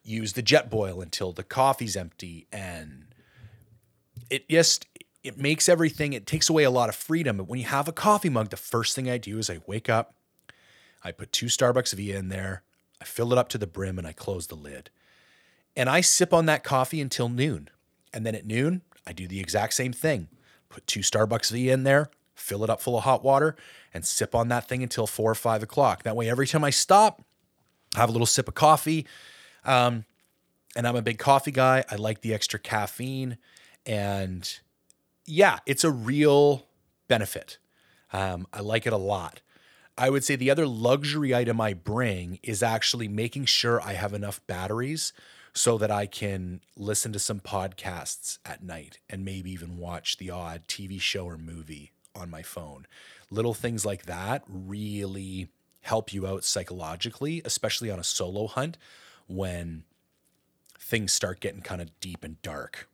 use the jet boil until the coffee's empty. And it just, it makes everything, it takes away a lot of freedom. But when you have a coffee mug, the first thing I do is I wake up, I put two Starbucks Via in there, I fill it up to the brim, and I close the lid. And I sip on that coffee until noon. And then at noon, I do the exact same thing. Put two Starbucks V in there, fill it up full of hot water, and sip on that thing until four or five o'clock. That way, every time I stop, I have a little sip of coffee. Um, and I'm a big coffee guy, I like the extra caffeine. And yeah, it's a real benefit. Um, I like it a lot. I would say the other luxury item I bring is actually making sure I have enough batteries so that i can listen to some podcasts at night and maybe even watch the odd tv show or movie on my phone little things like that really help you out psychologically especially on a solo hunt when things start getting kind of deep and dark